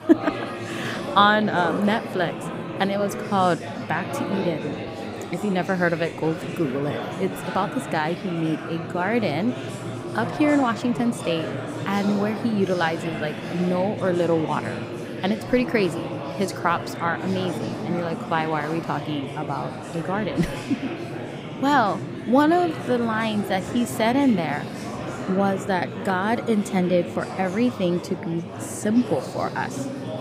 on um, Netflix, and it was called Back to Eden. If you never heard of it, go Google it. It's about this guy who made a garden up here in Washington State and where he utilizes like no or little water. And it's pretty crazy. His crops are amazing, and you're like, why? Why are we talking about a garden? well, one of the lines that he said in there was that God intended for everything to be simple for us.